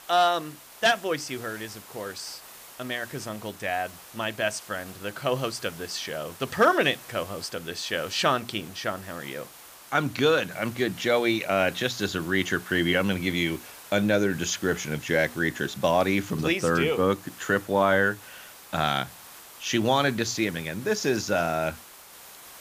Um, that voice you heard is, of course, America's Uncle Dad, my best friend, the co-host of this show, the permanent co-host of this show, Sean Keen. Sean, how are you? I'm good. I'm good, Joey. Uh, just as a Reacher preview, I'm gonna give you another description of Jack Reacher's body from Please the third do. book, *Tripwire*. Uh, she wanted to see him again. This is. Uh,